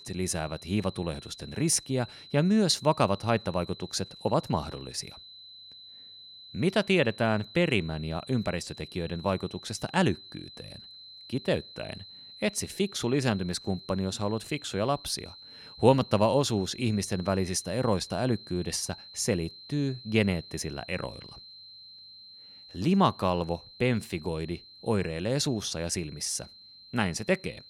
lisäävät hiivatulehdusten riskiä ja myös vakavat haittavaikutukset ovat mahdollisia. Mitä tiedetään perimän ja ympäristötekijöiden vaikutuksesta älykkyyteen? Kiteyttäen, etsi fiksu lisääntymiskumppani, jos haluat fiksuja lapsia. Huomattava osuus ihmisten välisistä eroista älykkyydessä selittyy geneettisillä eroilla. Limakalvo, pemfigoidi oireilee suussa ja silmissä. Näin se tekee.